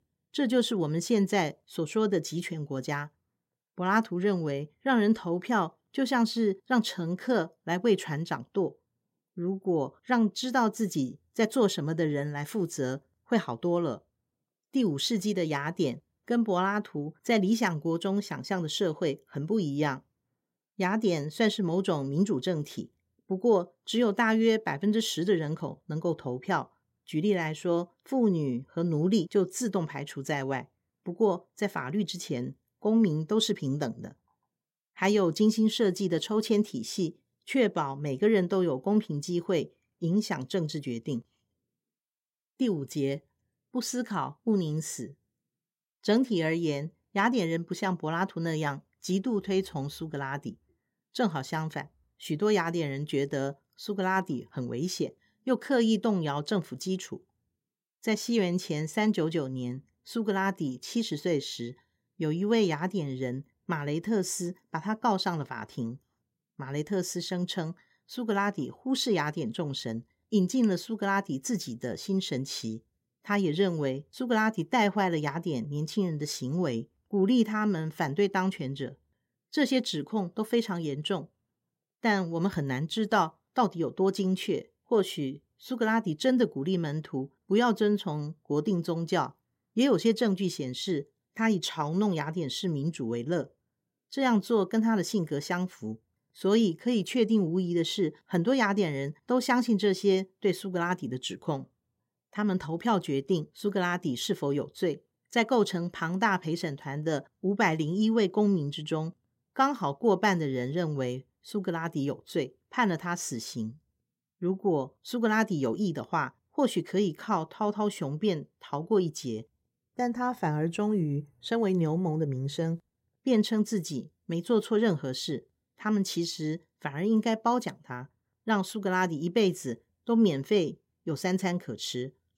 ，这就是我们现在所说的集权国家。柏拉图认为，让人投票就像是让乘客来为船掌舵。如果让知道自己在做什么的人来负责，会好多了。第五世纪的雅典跟柏拉图在《理想国》中想象的社会很不一样。雅典算是某种民主政体，不过只有大约百分之十的人口能够投票。举例来说，妇女和奴隶就自动排除在外。不过，在法律之前，公民都是平等的。还有精心设计的抽签体系，确保每个人都有公平机会影响政治决定。第五节，不思考勿宁死。整体而言，雅典人不像柏拉图那样极度推崇苏格拉底，正好相反，许多雅典人觉得苏格拉底很危险。又刻意动摇政府基础。在西元前三九九年，苏格拉底七十岁时，有一位雅典人马雷特斯把他告上了法庭。马雷特斯声称，苏格拉底忽视雅典众神，引进了苏格拉底自己的新神奇。他也认为苏格拉底带坏了雅典年轻人的行为，鼓励他们反对当权者。这些指控都非常严重，但我们很难知道到底有多精确。或许苏格拉底真的鼓励门徒不要遵从国定宗教，也有些证据显示他以嘲弄雅典式民主为乐。这样做跟他的性格相符，所以可以确定无疑的是，很多雅典人都相信这些对苏格拉底的指控。他们投票决定苏格拉底是否有罪，在构成庞大陪审团的五百零一位公民之中，刚好过半的人认为苏格拉底有罪，判了他死刑。如果苏格拉底有意的话，或许可以靠滔滔雄辩逃过一劫，但他反而终于身为牛虻的名声，辩称自己没做错任何事。他们其实反而应该褒奖他，让苏格拉底一辈子都免费有三餐可吃